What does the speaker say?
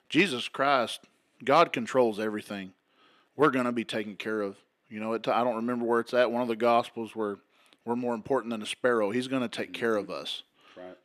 Jesus Christ, God controls everything. We're gonna be taken care of. You know, it, I don't remember where it's at. One of the gospels where we're more important than a sparrow. He's gonna take mm-hmm. care of us.